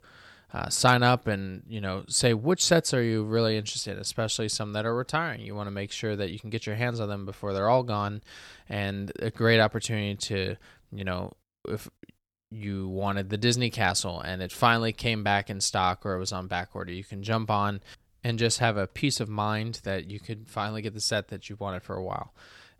sign up and you know say which sets are you really interested in, especially some that are retiring. You want to make sure that you can get your hands on them before they're all gone. And a great opportunity to, you know, if you wanted the disney castle and it finally came back in stock or it was on back order you can jump on and just have a peace of mind that you could finally get the set that you wanted for a while